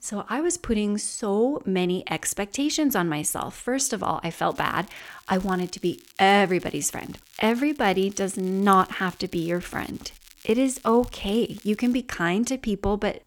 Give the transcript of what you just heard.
So I was putting so many expectations on myself. First of all, I felt bad. I wanted to be everybody's friend. Everybody does not have to be your friend. It is okay. You can be kind to people, but